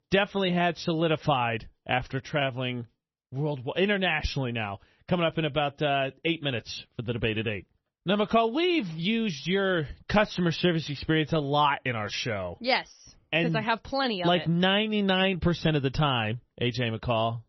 definitely had solidified after traveling world internationally now. Coming up in about uh eight minutes for the debated eight. Now, McCall, we've used your customer service experience a lot in our show. Yes. Because I have plenty of like it. like ninety nine percent of the time, AJ McCall